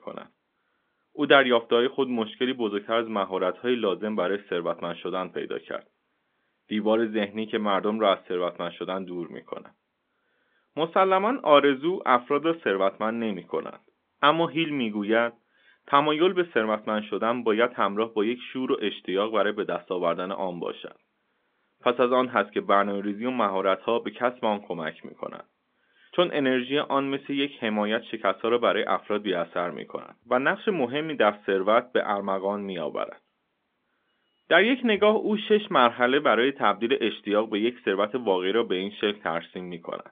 او در یافته خود مشکلی بزرگتر از مهارت های لازم برای ثروتمند شدن پیدا کرد. دیوار ذهنی که مردم را از ثروتمند شدن دور می کنند. مسلما آرزو افراد را ثروتمند نمی کنن. اما هیل می گوید تمایل به ثروتمند شدن باید همراه با یک شور و اشتیاق برای به دست آوردن آن باشد. پس از آن هست که برنامه ریزی و مهارت‌ها به کسب آن کمک می کنن. چون انرژی آن مثل یک حمایت ها را برای افراد بی اثر می و نقش مهمی در ثروت به ارمغان می آبرد. در یک نگاه او شش مرحله برای تبدیل اشتیاق به یک ثروت واقعی را به این شکل ترسیم می